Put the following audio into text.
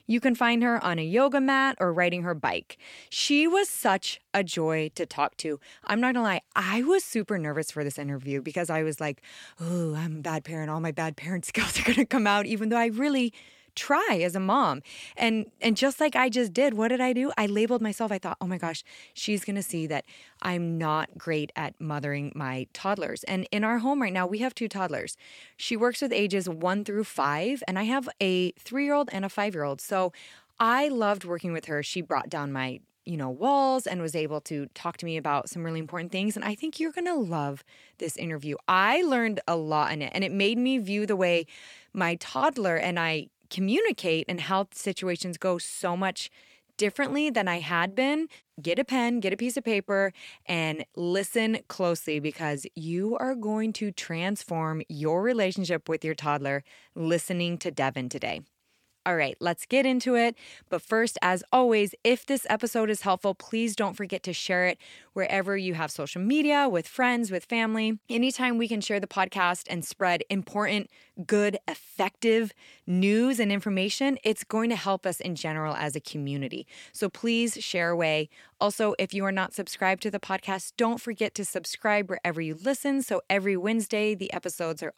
you can find her on a yoga mat or riding her bike. She was such a joy to talk to. I'm not gonna lie, I was super nervous for this interview because I was like, oh, I'm a bad parent. All my bad parent skills are gonna come out, even though I really try as a mom. And and just like I just did, what did I do? I labeled myself. I thought, "Oh my gosh, she's going to see that I'm not great at mothering my toddlers." And in our home right now, we have two toddlers. She works with ages 1 through 5, and I have a 3-year-old and a 5-year-old. So, I loved working with her. She brought down my, you know, walls and was able to talk to me about some really important things, and I think you're going to love this interview. I learned a lot in it, and it made me view the way my toddler and I Communicate and how situations go so much differently than I had been. Get a pen, get a piece of paper, and listen closely because you are going to transform your relationship with your toddler listening to Devin today. All right, let's get into it. But first, as always, if this episode is helpful, please don't forget to share it wherever you have social media with friends, with family. Anytime we can share the podcast and spread important, good, effective news and information, it's going to help us in general as a community. So please share away. Also, if you are not subscribed to the podcast, don't forget to subscribe wherever you listen. So every Wednesday, the episodes are